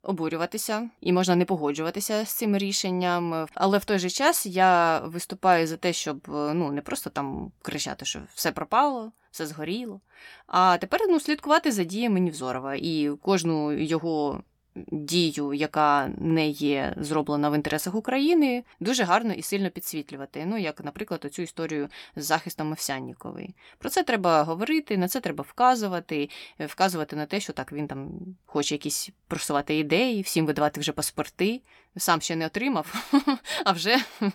Обурюватися і можна не погоджуватися з цим рішенням, але в той же час я виступаю за те, щоб ну не просто там кричати, що все пропало, все згоріло. А тепер ну, слідкувати за діями мені взорова і кожну його. Дію, яка не є зроблена в інтересах України, дуже гарно і сильно підсвітлювати, Ну, як, наприклад, оцю історію з захистом Овсяннікової. Про це треба говорити, на це треба вказувати, вказувати на те, що так, він там хоче якісь просувати ідеї, всім видавати вже паспорти, сам ще не отримав, а вже